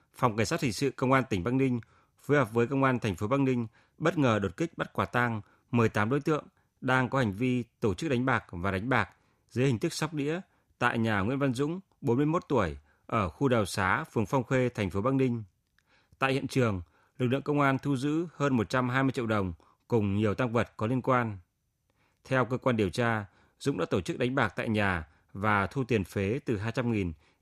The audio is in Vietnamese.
Phòng Cảnh sát hình sự Công an tỉnh Bắc Ninh phối hợp với công an thành phố Bắc Ninh bất ngờ đột kích bắt quả tang 18 đối tượng đang có hành vi tổ chức đánh bạc và đánh bạc dưới hình thức sóc đĩa tại nhà Nguyễn Văn Dũng, 41 tuổi, ở khu Đào Xá, phường Phong Khê, thành phố Bắc Ninh. Tại hiện trường, lực lượng công an thu giữ hơn 120 triệu đồng cùng nhiều tăng vật có liên quan. Theo cơ quan điều tra, Dũng đã tổ chức đánh bạc tại nhà và thu tiền phế từ